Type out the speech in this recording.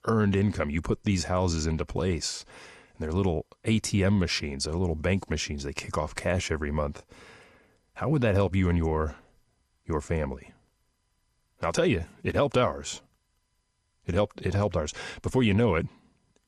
earned income. you put these houses into place and they're little ATM machines, they're little bank machines they kick off cash every month. How would that help you and your your family? I'll tell you it helped ours. It helped it helped ours. before you know it,